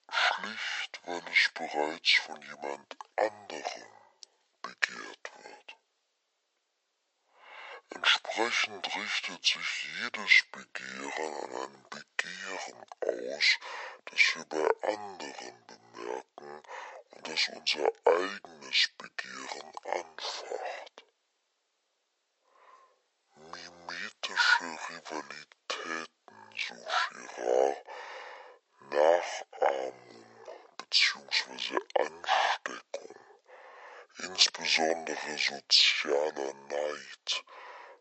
schlicht, weil es bereits von jemand anderem begehrt wird. Entsprechend richtet sich jedes Begehren an ein Begehren aus, das wir bei anderen bemerken und das unser eigenes Begehren anfacht. Mimetische Rivalitäten, so Girard, Nachahmung bzw. Ansteckung, insbesondere sozialer Neid,